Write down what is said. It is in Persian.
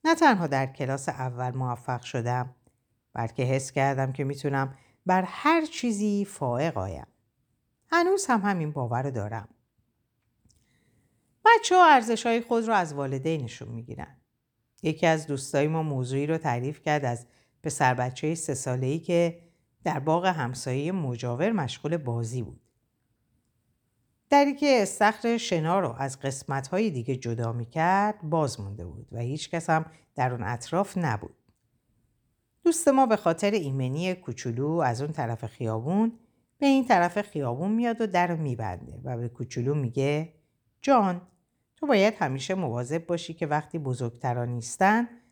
نه تنها در کلاس اول موفق شدم بلکه حس کردم که میتونم بر هر چیزی فائق آیم هنوز هم همین باور رو دارم بچه و عرضش های خود رو از والدینشون میگیرن یکی از دوستای ما موضوعی رو تعریف کرد از پسر بچه سه ساله ای که در باغ همسایه مجاور مشغول بازی بود در استخر شنا رو از قسمت دیگه جدا میکرد باز مونده بود و هیچ کس هم در اون اطراف نبود دوست ما به خاطر ایمنی کوچولو از اون طرف خیابون به این طرف خیابون میاد و در میبنده و به کوچولو میگه جان تو باید همیشه مواظب باشی که وقتی بزرگتران نیستن